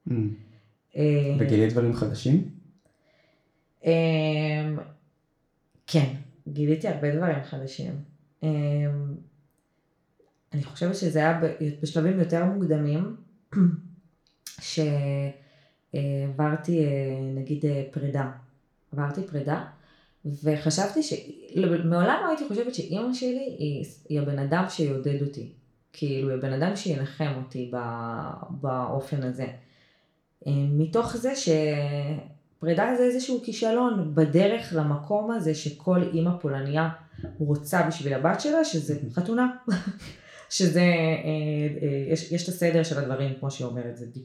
וגילית דברים חדשים? כן, גיליתי הרבה דברים חדשים. אני חושבת שזה היה בשלבים יותר מוקדמים, שעברתי נגיד פרידה. עברתי פרידה, וחשבתי ש... מעולם לא הייתי חושבת שאימא שלי היא הבן אדם שיעודד אותי. כאילו, היא הבן אדם שינחם אותי באופן הזה. מתוך זה שפרידה זה איזשהו כישלון בדרך למקום הזה שכל אימא פולניה... הוא רוצה בשביל הבת שלה, שזה חתונה. שזה, יש, יש את הסדר של הדברים, כמו שהיא אומרת. זה